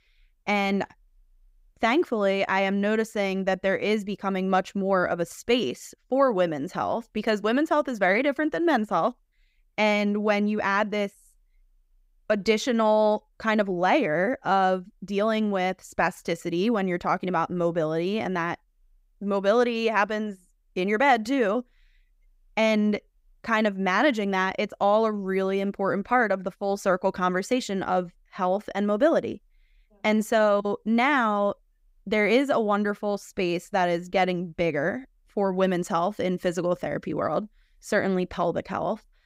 and thankfully i am noticing that there is becoming much more of a space for women's health because women's health is very different than men's health and when you add this additional kind of layer of dealing with spasticity when you're talking about mobility and that mobility happens in your bed too and Kind of managing that—it's all a really important part of the full circle conversation of health and mobility. And so now there is a wonderful space that is getting bigger for women's health in physical therapy world. Certainly pelvic health,